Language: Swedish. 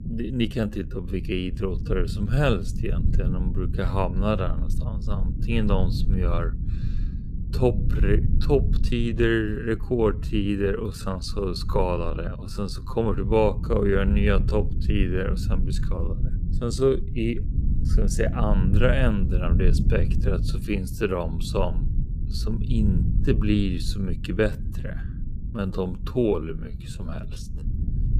ni kan titta på vilka idrottare som helst egentligen, de brukar hamna där någonstans. Antingen de som gör topptider, re, rekordtider och sen så skadade. Och sen så kommer tillbaka och gör nya topptider och sen blir skadade. Sen så i ska jag säga, andra änden av det spektrat så finns det de som, som inte blir så mycket bättre. Men de tål mycket som helst.